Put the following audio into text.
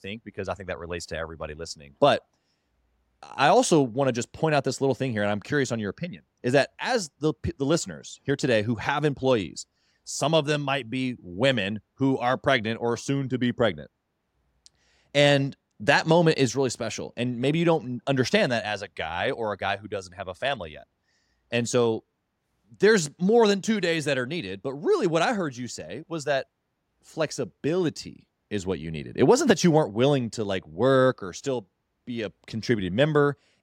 because I think that relates to everybody listening. But I also want to just point out this little thing here, and I'm curious on your opinion is that as the, the listeners here today who have employees, some of them might be women who are pregnant or soon to be pregnant. And that moment is really special. And maybe you don't understand that as a guy or a guy who doesn't have a family yet. And so there's more than two days that are needed. But really, what I heard you say was that flexibility is what you needed. It wasn't that you weren't willing to like work or still be a contributed member,